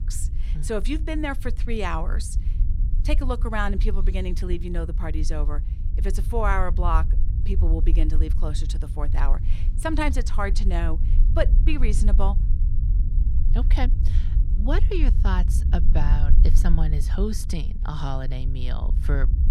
Mm. So if you've been there for three hours, take a look around and people are beginning to leave, you know the party's over. If it's a four hour block, people will begin to leave closer to the fourth hour. Sometimes it's hard to know, but be reasonable. Okay. What are your thoughts about if someone is hosting a holiday meal for